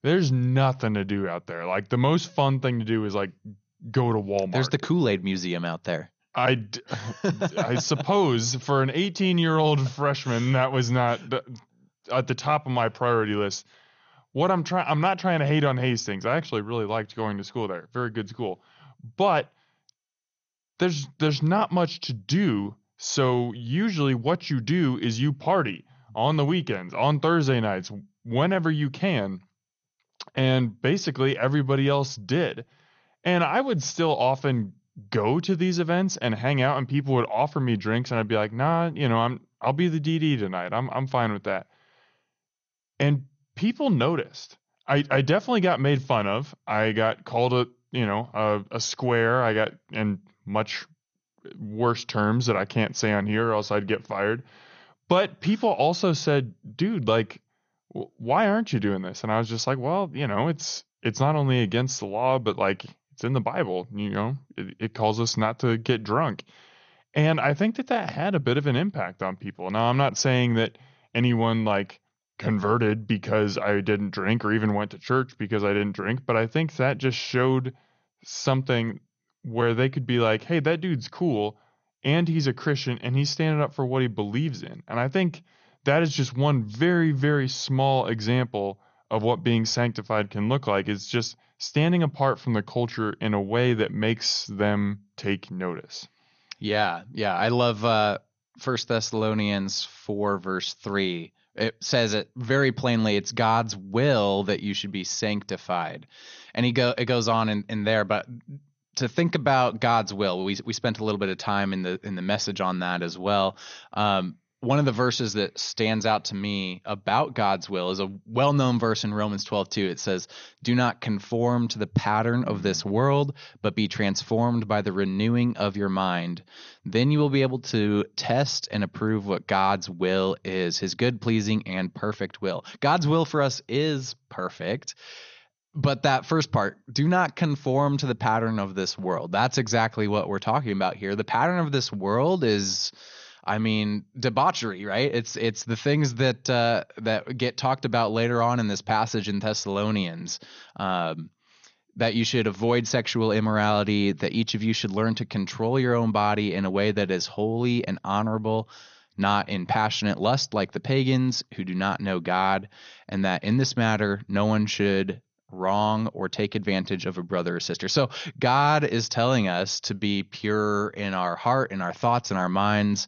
There's nothing to do out there, like the most fun thing to do is like go to walmart there's the kool-aid museum out there i, d- I suppose for an eighteen year old freshman that was not the, at the top of my priority list what i'm trying I'm not trying to hate on Hastings. I actually really liked going to school there very good school but there's there's not much to do, so usually what you do is you party on the weekends on Thursday nights whenever you can. And basically everybody else did. And I would still often go to these events and hang out and people would offer me drinks. And I'd be like, nah, you know, I'm, I'll be the DD tonight. I'm, I'm fine with that. And people noticed, I I definitely got made fun of, I got called a, you know, a, a square. I got in much worse terms that I can't say on here or else I'd get fired. But people also said, dude, like why aren't you doing this and i was just like well you know it's it's not only against the law but like it's in the bible you know it, it calls us not to get drunk and i think that that had a bit of an impact on people now i'm not saying that anyone like converted because i didn't drink or even went to church because i didn't drink but i think that just showed something where they could be like hey that dude's cool and he's a christian and he's standing up for what he believes in and i think that is just one very, very small example of what being sanctified can look like. It's just standing apart from the culture in a way that makes them take notice. Yeah, yeah, I love First uh, Thessalonians four verse three. It says it very plainly. It's God's will that you should be sanctified, and He go. It goes on in-, in there, but to think about God's will, we we spent a little bit of time in the in the message on that as well. Um, one of the verses that stands out to me about god's will is a well-known verse in romans 12 too it says do not conform to the pattern of this world but be transformed by the renewing of your mind then you will be able to test and approve what god's will is his good pleasing and perfect will god's will for us is perfect but that first part do not conform to the pattern of this world that's exactly what we're talking about here the pattern of this world is I mean debauchery, right? it's it's the things that uh, that get talked about later on in this passage in Thessalonians um, that you should avoid sexual immorality, that each of you should learn to control your own body in a way that is holy and honorable, not in passionate lust like the pagans who do not know God, and that in this matter no one should, wrong or take advantage of a brother or sister so god is telling us to be pure in our heart in our thoughts in our minds